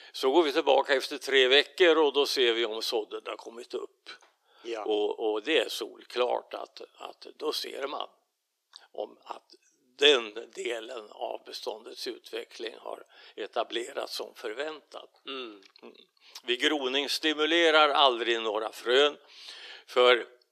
Så går vi tillbaka efter tre veckor och då ser vi om sådden har kommit upp. Ja. Och, och det är solklart att, att då ser man om att den delen av beståndets utveckling har etablerats som förväntat. Mm. Mm. Vi groning stimulerar aldrig några frön. För eh,